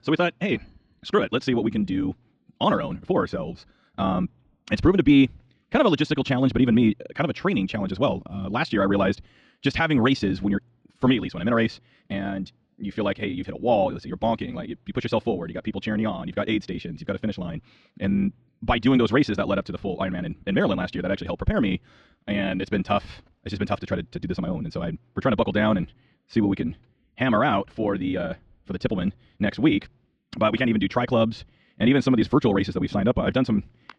So we thought, "Hey, screw it. Let's see what we can do on our own for ourselves." Um it's proven to be kind of a logistical challenge, but even me kind of a training challenge as well. Uh last year I realized just having races when you're for me at least when I'm in a race and you feel like hey you've hit a wall let's say you're bonking like you, you push yourself forward you've got people cheering you on you've got aid stations you've got a finish line and by doing those races that led up to the full Ironman man in, in maryland last year that actually helped prepare me and it's been tough it's just been tough to try to, to do this on my own and so I'm, we're trying to buckle down and see what we can hammer out for the, uh, the tippleman next week but we can't even do tri-clubs and even some of these virtual races that we've signed up. I've done some